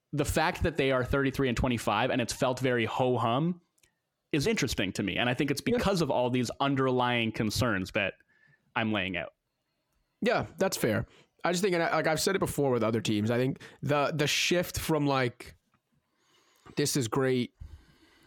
the fact that they are thirty three and twenty five and it's felt very ho hum is interesting to me, and I think it's because yeah. of all these underlying concerns that I'm laying out. Yeah, that's fair. I just think, and I, like I've said it before with other teams, I think the the shift from like this is great,